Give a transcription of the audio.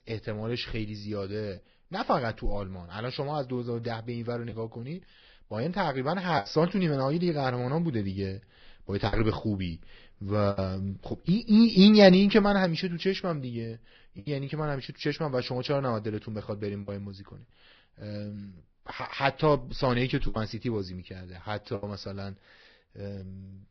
احتمالش خیلی زیاده نه فقط تو آلمان الان شما از 2010 به این رو نگاه کنی با این تقریبا هر سال تو نیمه نهایی دیگه قهرمانان بوده دیگه با تقریب خوبی و خب ای ای این یعنی این که من همیشه تو چشمم دیگه این یعنی که من همیشه تو چشمم و شما چرا نماد دلتون بخواد بریم با این بازی کنیم حتی سانه که تو من سیتی بازی میکرده حتی مثلا